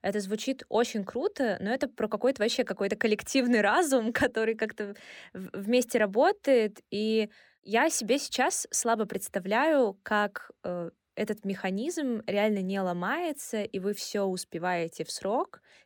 это звучит очень круто, но это про какой-то вообще какой-то коллективный разум, который как-то вместе работает. И я себе сейчас слабо представляю, как этот механизм реально не ломается, и вы все успеваете в срок,